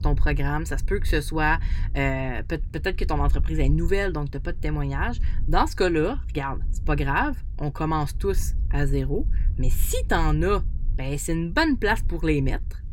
ton programme, ça se peut que ce soit euh, peut-être que ton entreprise est nouvelle, donc tu n'as pas de témoignage. Dans ce cas-là, regarde, c'est pas grave, on commence tous à zéro, mais si tu en as, ben, c'est une bonne place pour les mettre.